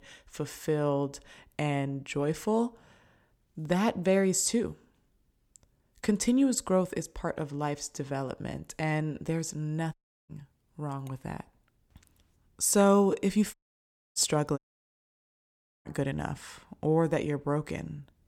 fulfilled, and joyful, that varies too. Continuous growth is part of life's development, and there's nothing wrong with that. So, if you find struggling, aren't good enough or that you're broken.